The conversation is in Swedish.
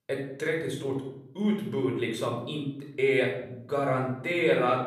ett tillräckligt stort utbud liksom inte är garanterat.